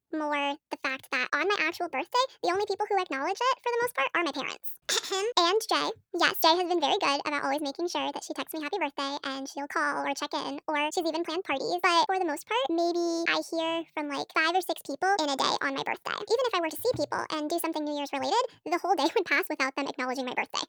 more the fact that on my actual birthday, the only people who acknowledge it for the most part are my parents, him and Jay. Yes, Jay has been very good about always making sure that she texts me happy birthday and she'll call or check in or she's even planned parties. But for the most part, maybe I hear from like five or six people in a day on my birthday. Even if I were to see people and do something New Year's related, the whole day would pass without them acknowledging my birthday.